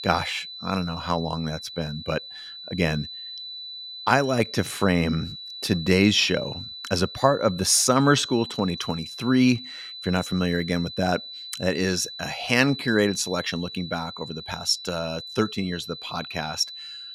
gosh, I don't know how long that's been. But again, I like to frame today's show as a part of the Summer School 2023. If you're not familiar again with that, that is a hand curated selection looking back over the past uh, 13 years of the podcast